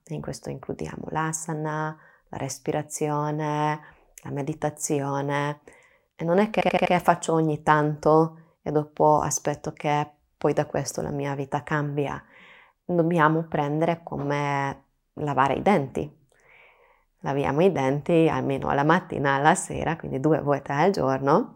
e in questo includiamo l'asana, la respirazione, la meditazione, e non è che faccio ogni tanto, e dopo aspetto che poi da questo la mia vita cambia. Dobbiamo prendere come lavare i denti. Laviamo i denti almeno alla mattina e alla sera, quindi due volte al giorno,